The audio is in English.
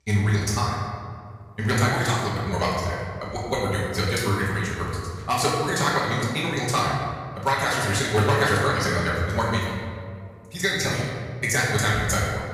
in real time in real time we're going to talk a little bit more about this today. What we're doing, so just for information purposes. Um, So we're going to talk about the news in real time. The broadcasters that are sitting, or the broadcaster is currently sitting out there, is Mark Mayfield. He's going to tell you exactly what's happening inside of the world,